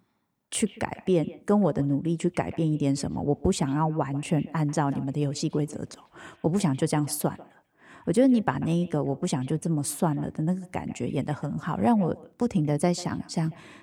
去改变，跟我的努力去改变一点什么？我不想要完全按照你们的游戏规则走，我不想就这样算了。我觉得你把那一个我不想就这么算了的那个感觉演得很好，让我不停的在想象